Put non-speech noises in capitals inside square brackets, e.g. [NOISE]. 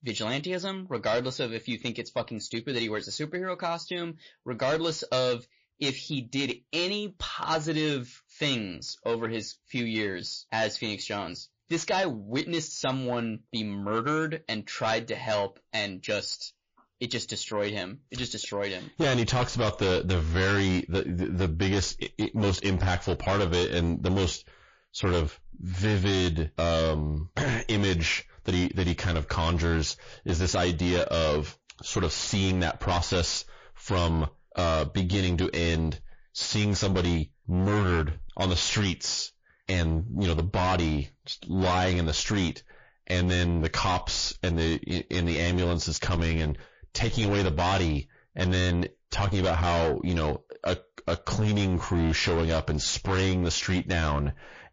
vigilanteism, regardless of if you think it's fucking stupid that he wears a superhero costume, regardless of if he did any positive things over his few years as Phoenix Jones, this guy witnessed someone be murdered and tried to help, and just it just destroyed him it just destroyed him yeah and he talks about the the very the the, the biggest most impactful part of it and the most sort of vivid um [CLEARS THROAT] image that he that he kind of conjures is this idea of sort of seeing that process from uh beginning to end seeing somebody murdered on the streets and you know the body just lying in the street and then the cops and the and the ambulances coming and taking away the body and then talking about how you know a a cleaning crew showing up and spraying the street down